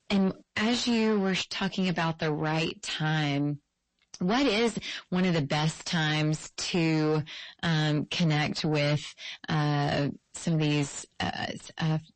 and as you were talking about the right time. What is one of the best times to um, connect with uh, some of these uh,